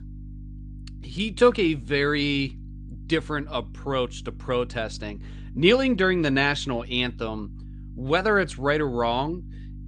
He took a very. Different approach to protesting, kneeling during the national anthem, whether it's right or wrong